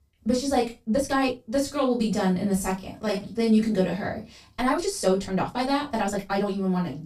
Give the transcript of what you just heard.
but she's like this guy this girl will be done in a second like then you can go to her and i was just so turned off by that that i was like i don't even want to